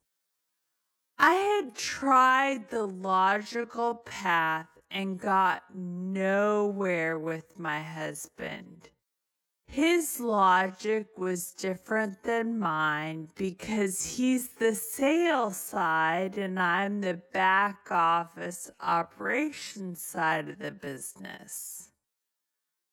I had tried the logical path and got nowhere with my husband. His logic was different than mine because he's the sales side and I'm the back office operations side of the business.